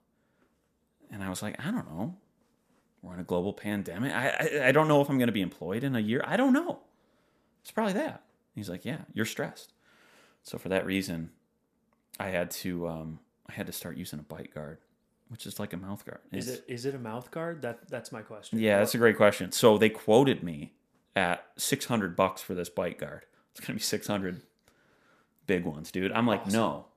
And I was like, "I don't know. We're in a global pandemic. I I, I don't know if I'm going to be employed in a year. I don't know. It's probably that." He's like, "Yeah, you're stressed." So for that reason, I had to um, I had to start using a bite guard, which is like a mouth guard. It's- is it is it a mouth guard? That that's my question. Yeah, oh. that's a great question. So they quoted me at six hundred bucks for this bite guard. It's gonna be six hundred big ones, dude. I'm like, awesome.